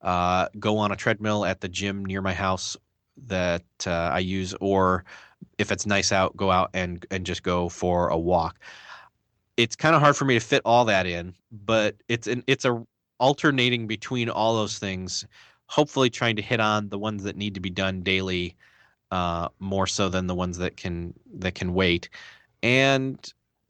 go on a treadmill at the gym near my house that uh, I use, or if it's nice out, go out and, and just go for a walk. It's kind of hard for me to fit all that in, but it's an, it's a alternating between all those things. Hopefully, trying to hit on the ones that need to be done daily. Uh, more so than the ones that can that can wait and